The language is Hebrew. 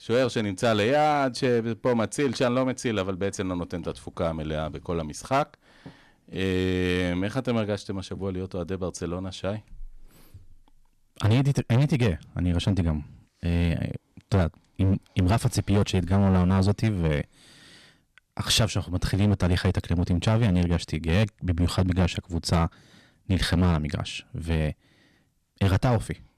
שוער שנמצא ליד, שפה מציל, שאני לא מציל, אבל בעצם לא נותן את התפוקה המלאה בכל המשחק. אה... איך אתם הרגשתם השבוע להיות אוהדי ברצלונה, שי? אני הייתי גאה, אני, אני רשמתי גם. אתה יודע, עם... עם רף הציפיות שהדגמנו לעונה הזאת, ועכשיו שאנחנו מתחילים את תהליך ההתאקלמות עם צ'אבי, אני הרגשתי גאה, במיוחד בגלל שהקבוצה נלחמה על המגרש, והראתה אופי.